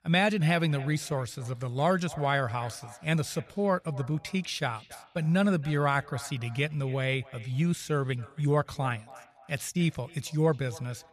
Imagine having the resources of the largest wirehouses and the support of the boutique shops, but none of the bureaucracy to get in the way of you serving your clients. At Stiefel, it's your business,